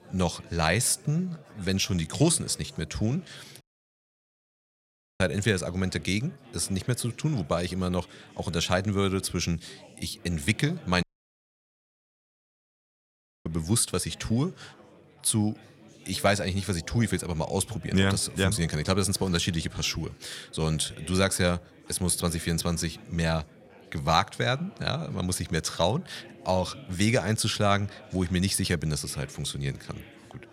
noch leisten, wenn schon die Großen es nicht mehr tun? halt entweder das Argument dagegen, es nicht mehr zu tun, wobei ich immer noch auch unterscheiden würde zwischen, ich entwickle mein darüber bewusst, was ich tue, zu, ich weiß eigentlich nicht, was ich tue, ich will es aber mal ausprobieren, ja, ob das ja. funktionieren kann. Ich glaube, das sind zwei unterschiedliche Paar Schuhe. So, und du sagst ja, es muss 2024 mehr gewagt werden. Ja? Man muss sich mehr trauen, auch Wege einzuschlagen, wo ich mir nicht sicher bin, dass es das halt funktionieren kann. Gut,